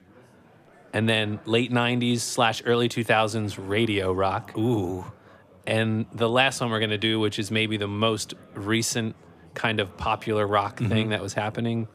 and then late '90s slash early 2000s radio rock. Ooh. And the last one we're gonna do, which is maybe the most recent kind of popular rock mm-hmm. thing that was happening.